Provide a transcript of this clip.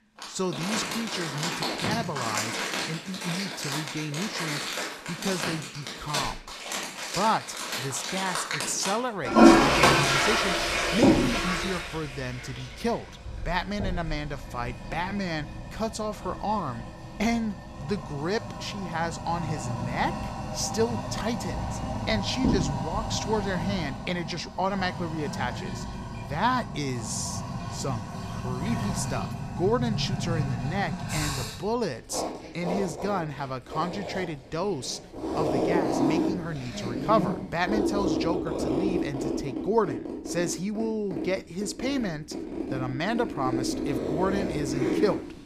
So these creatures need to cannibalize and eat meat to regain nutrients because they decomp. But this gas accelerates their decomposition, making it easier for them to be killed. Batman and Amanda fight. Batman cuts off her arm, and the grip she has on his neck still tightens. And she just walks towards her hand, and it just automatically reattaches. That is some creepy stuff. Gordon shoots her in the neck, and the bullets in his gun have a concentrated dose of the gas making her need to recover. Batman tells Joker to leave and to take Gordon, says he will get his payment that Amanda promised if Gordon isn't killed.